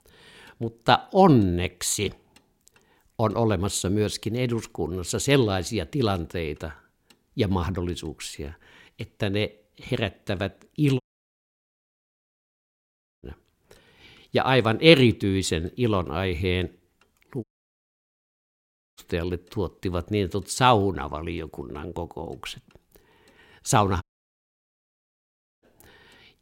Mutta onneksi on olemassa myöskin eduskunnassa sellaisia tilanteita ja mahdollisuuksia, että ne herättävät iloa päivänä, ja aivan erityisen ilon aiheen luulen, edustajalle tuottivat niin sanotut saunavaliokunnan kokoukset. Saunahan